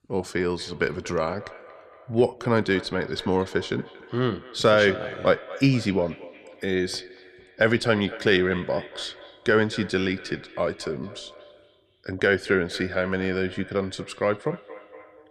or feels a bit of a drag, what can I do to make this more efficient? Mm, so efficient though, yeah. like easy one is Every time you clear your inbox, go into your deleted items and go through and see how many of those you could unsubscribe from.